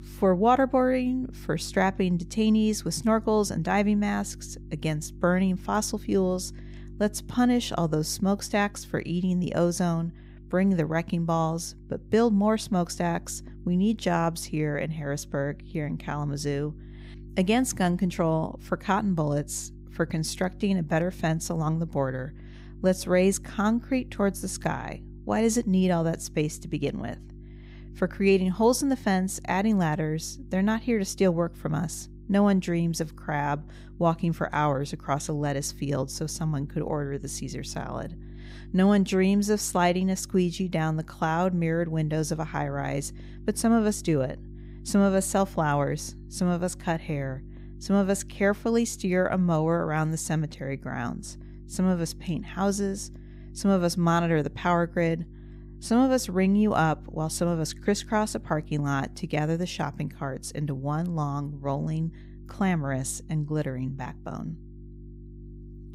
For waterboarding, for strapping detainees with snorkels and diving masks, against burning fossil fuels. Let's punish all those smokestacks for eating the ozone, bring the wrecking balls, but build more smokestacks. We need jobs here in Harrisburg, here in Kalamazoo. Against gun control, for cotton bullets. For constructing a better fence along the border, let's raise concrete towards the sky. Why does it need all that space to begin with? For creating holes in the fence, adding ladders, they're not here to steal work from us. No one dreams of Crab walking for hours across a lettuce field so someone could order the Caesar salad. No one dreams of sliding a squeegee down the cloud mirrored windows of a high rise, but some of us do it. Some of us sell flowers, some of us cut hair. Some of us carefully steer a mower around the cemetery grounds. Some of us paint houses. Some of us monitor the power grid. Some of us ring you up while some of us crisscross a parking lot to gather the shopping carts into one long, rolling, clamorous, and glittering backbone.